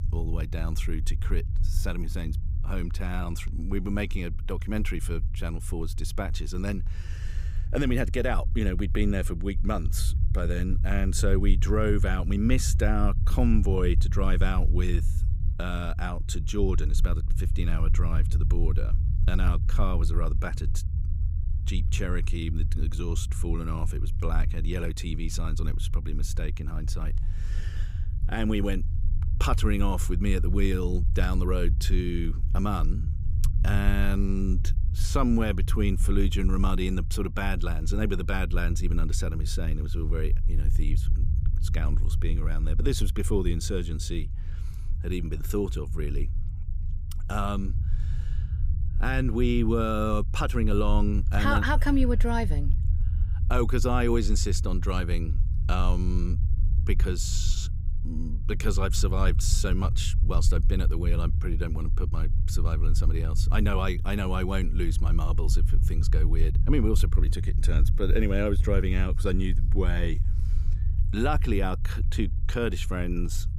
all the way down through to Crit Saddam Hussein's hometown. We were making a documentary for Channel Four's Dispatches, and then and then we had to get out. You know, we'd been there for week, months by then, and so we drove out. We missed our convoy to drive out with. Uh, out to Jordan, it's about a fifteen-hour drive to the border, and our car was a rather battered Jeep Cherokee. The exhaust had fallen off; it was black, had yellow TV signs on it, which was probably a mistake in hindsight. And we went puttering off with me at the wheel down the road to Amman, and somewhere between Fallujah and Ramadi in the sort of badlands, and maybe the badlands even under Saddam Hussein, it was all very you know thieves and scoundrels being around there. But this was before the insurgency. Had even been thought of, really, um, and we were puttering along. And how, then... how come you were driving? Oh, because I always insist on driving, um, because because I've survived so much whilst I've been at the wheel. I pretty don't want to put my survival in somebody else. I know, I I know I won't lose my marbles if things go weird. I mean, we also probably took it in turns, but anyway, I was driving out because I knew the way. Luckily, our two Kurdish friends